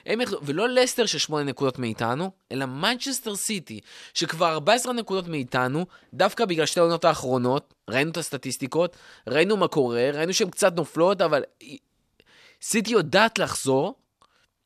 ולא לסטר של ששמונה נקודות מאיתנו, אלא מנצ'סטר סיטי, שכבר 14 נקודות מאיתנו, דווקא בגלל שתי העונות האחרונות, ראינו את הסטטיסטיקות, ראינו מה קורה, ראינו שהן קצת נופלות, אבל... סיטי יודעת לחזור,